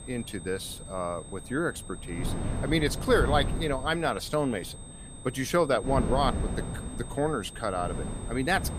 into this uh, with your expertise. I mean, it's clear. Like you know, I'm not a stonemason. But you show that one rock with the the corners cut out of it. I mean, that's